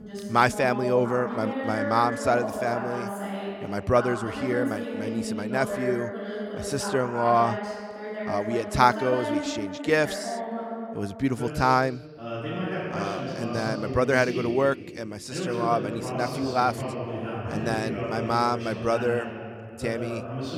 my family over my, my mom's side of the family you know my brothers were here my, my niece and my nephew my sister-in-law uh, we had tacos. We exchanged gifts. It was a beautiful time. Um, and then my brother had to go to work, and my sister in law, my niece and nephew left. And then my mom, my brother, Tammy,